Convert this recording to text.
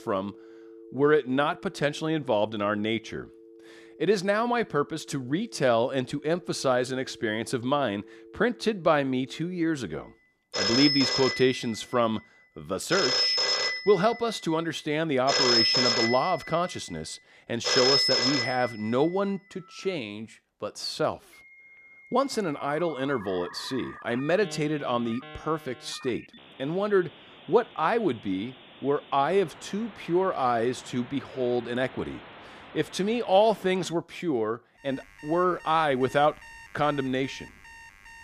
from were it not potentially involved in our nature. It is now my purpose to retell and to emphasize an experience of mine printed by me two years ago. I believe these quotations from The Search will help us to understand the operation of the law of consciousness and show us that we have no one to change but self. Once in an idle interval at sea, I meditated on the perfect state and wondered what I would be were I of two pure eyes to behold inequity. If to me all things were pure, and were I without condemnation?